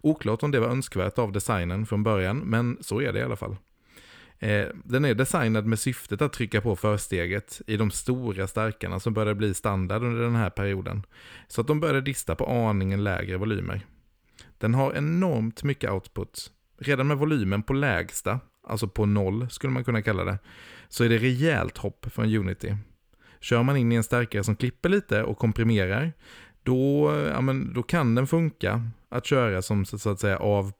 Oklart om det var önskvärt av designen från början, men så är det i alla fall. Den är designad med syftet att trycka på försteget i de stora starkarna som började bli standard under den här perioden, så att de började dista på aningen lägre volymer. Den har enormt mycket output. Redan med volymen på lägsta, alltså på noll, skulle man kunna kalla det, så är det rejält hopp från Unity. Kör man in i en stärkare som klipper lite och komprimerar, då, ja men, då kan den funka att köra som så att säga, av